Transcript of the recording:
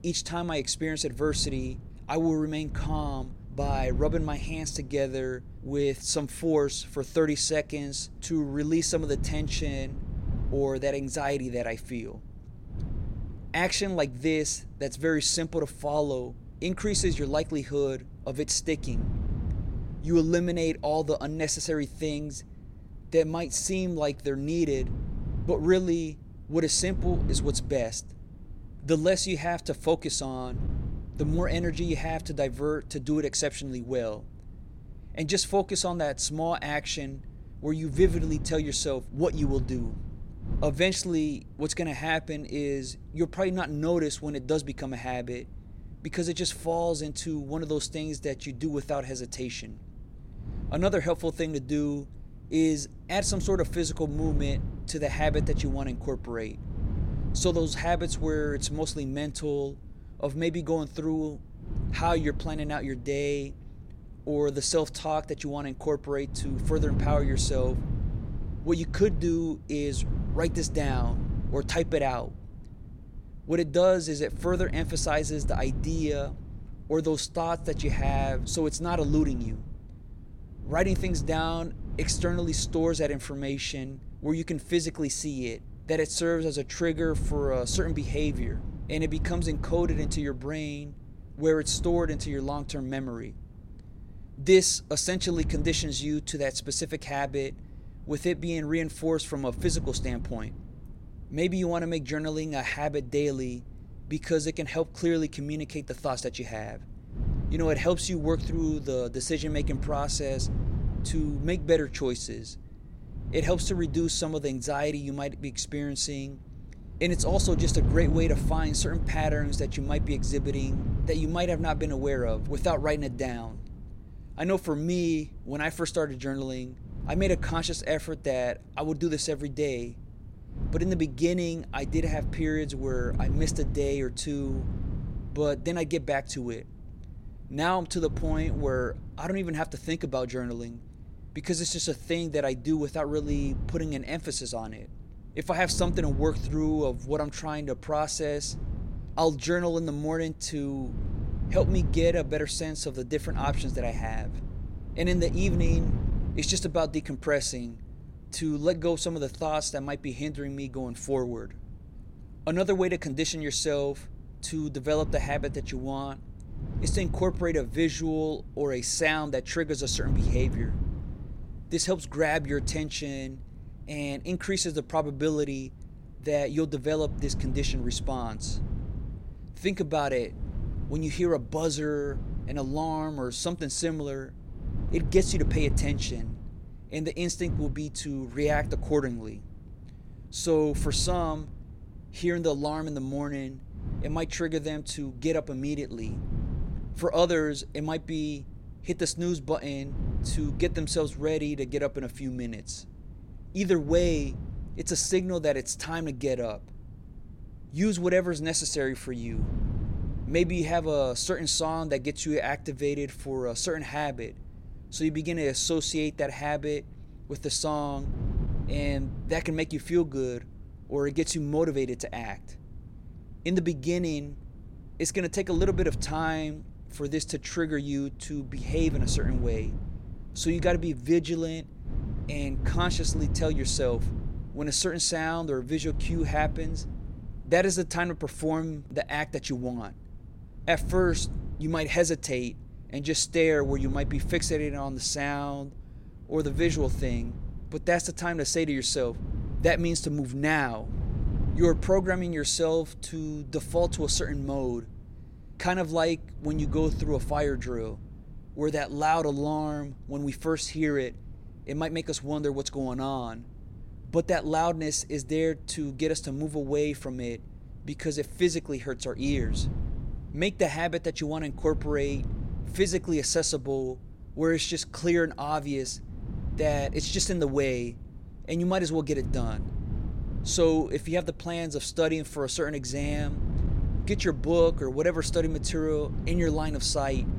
Each time I experience adversity, I will remain calm by rubbing my hands together with some force for 30 seconds to release some of the tension or that anxiety that I feel. Action like this, that's very simple to follow, increases your likelihood of it sticking. You eliminate all the unnecessary things that might seem like they're needed, but really, what is simple is what's best. The less you have to focus on, the more energy you have to divert to do it exceptionally well. And just focus on that small action where you vividly tell yourself what you will do. Eventually, what's gonna happen is you'll probably not notice when it does become a habit because it just falls into one of those things that you do without hesitation. Another helpful thing to do is add some sort of physical movement to the habit that you wanna incorporate. So, those habits where it's mostly mental, of maybe going through how you're planning out your day or the self talk that you want to incorporate to further empower yourself, what you could do is write this down or type it out. What it does is it further emphasizes the idea or those thoughts that you have so it's not eluding you. Writing things down externally stores that information where you can physically see it. That it serves as a trigger for a certain behavior and it becomes encoded into your brain where it's stored into your long term memory. This essentially conditions you to that specific habit, with it being reinforced from a physical standpoint. Maybe you wanna make journaling a habit daily because it can help clearly communicate the thoughts that you have. You know, it helps you work through the decision making process to make better choices. It helps to reduce some of the anxiety you might be experiencing. And it's also just a great way to find certain patterns that you might be exhibiting that you might have not been aware of without writing it down. I know for me, when I first started journaling, I made a conscious effort that I would do this every day. But in the beginning, I did have periods where I missed a day or two, but then I get back to it. Now I'm to the point where I don't even have to think about journaling because it's just a thing that I do without really putting an emphasis on it. If I have something to work through of what I'm trying to process, I'll journal in the morning to help me get a better sense of the different options that I have. And in the evening, it's just about decompressing to let go of some of the thoughts that might be hindering me going forward. Another way to condition yourself to develop the habit that you want is to incorporate a visual or a sound that triggers a certain behavior this helps grab your attention and increases the probability that you'll develop this conditioned response think about it when you hear a buzzer an alarm or something similar it gets you to pay attention and the instinct will be to react accordingly so for some hearing the alarm in the morning it might trigger them to get up immediately for others it might be hit the snooze button to get themselves ready to get up in a few minutes. Either way, it's a signal that it's time to get up. Use whatever's necessary for you. Maybe you have a certain song that gets you activated for a certain habit. So you begin to associate that habit with the song, and that can make you feel good or it gets you motivated to act. In the beginning, it's gonna take a little bit of time for this to trigger you to behave in a certain way. So, you got to be vigilant and consciously tell yourself when a certain sound or a visual cue happens, that is the time to perform the act that you want. At first, you might hesitate and just stare, where you might be fixated on the sound or the visual thing, but that's the time to say to yourself, that means to move now. You're programming yourself to default to a certain mode, kind of like when you go through a fire drill. Where that loud alarm, when we first hear it, it might make us wonder what's going on. But that loudness is there to get us to move away from it because it physically hurts our ears. Make the habit that you want to incorporate physically accessible, where it's just clear and obvious that it's just in the way, and you might as well get it done. So if you have the plans of studying for a certain exam, get your book or whatever study material in your line of sight.